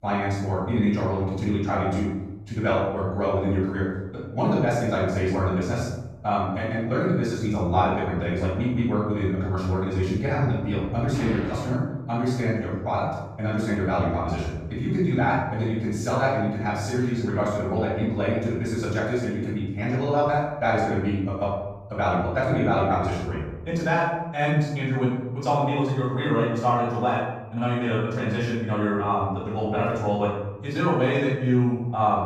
finance or in an HR role and continually striving to to develop or grow within your career. But one of the best things I would say is learn the business. Um, and and learning the business means a lot of different things like we we work within a commercial organization get out in the field, understand your customer, understand your product and understand your value proposition. If you can do that, and then you can sell that and you can have synergies in regards to the role that you play to the business objectives and you can be tangible about that. That is gonna be a a, a value pl- that's gonna be a value proposition for you. Into that, and Andrew, when when Saul like and me looks at your career, right? You started at Gillette and I know you made a, a transition, you know, your um the the global benefits role, but is there a way that you um